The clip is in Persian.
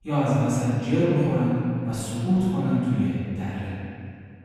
یا از وسط جر بخورن و سقوط کنن توی دره.